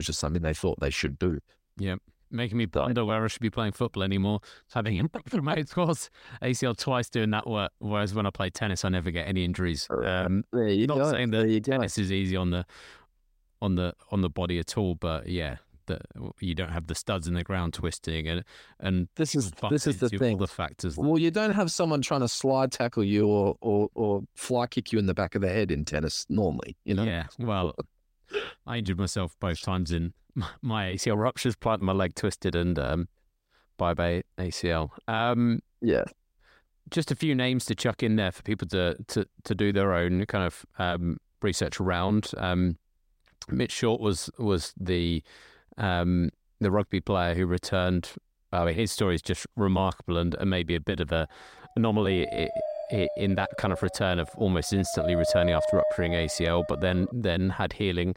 just something they thought they should do, yeah making me I don't right. where I should be playing football anymore it's having for my course a c l twice doing that work, whereas when I play tennis, I never get any injuries um, you not going. saying that you tennis doing. is easy on the on the on the body at all, but yeah. That you don't have the studs in the ground twisting and and this is, this is the all thing the factors. Well, like, you don't have someone trying to slide tackle you or or or fly kick you in the back of the head in tennis normally, you know. Yeah. Well, I injured myself both times in my, my ACL ruptures, part my leg twisted and um, bye bye ACL. Um, yeah. Just a few names to chuck in there for people to, to, to do their own kind of um, research around. Um, Mitch Short was was the um the rugby player who returned i mean his story is just remarkable and, and maybe a bit of a anomaly in that kind of return of almost instantly returning after rupturing acl but then then had healing